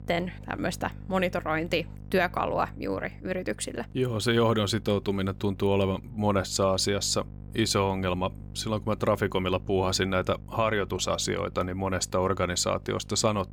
tämmöistä monitorointia työkalua juuri yrityksille. Joo, se johdon sitoutuminen tuntuu olevan monessa asiassa iso ongelma. Silloin kun mä trafikomilla puuhasin näitä harjoitusasioita, niin monesta organisaatiosta